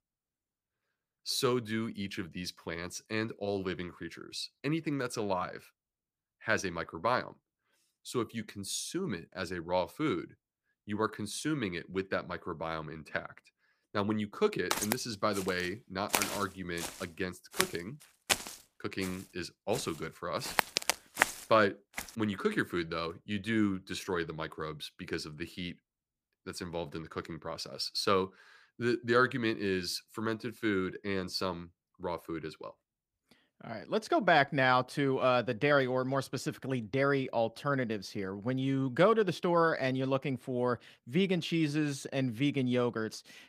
so do each of these plants and all living creatures. Anything that's alive has a microbiome. So, if you consume it as a raw food, you are consuming it with that microbiome intact. Now, when you cook it, and this is, by the way, not an argument against cooking. Cooking is also good for us, but when you cook your food, though, you do destroy the microbes because of the heat that's involved in the cooking process. So, the the argument is fermented food and some raw food as well. All right, let's go back now to uh, the dairy, or more specifically, dairy alternatives. Here, when you go to the store and you're looking for vegan cheeses and vegan yogurts,